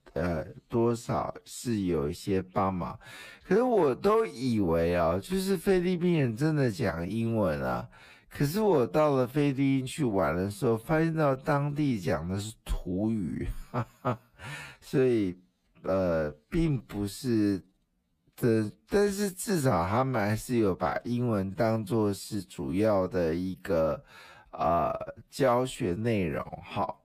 ，呃，多少是有一些帮忙。可是我。我都以为哦，就是菲律宾人真的讲英文啊。可是我到了菲律宾去玩的时候，发现到当地讲的是土语，哈哈。所以呃，并不是但是至少他们还是有把英文当做是主要的一个呃教学内容。好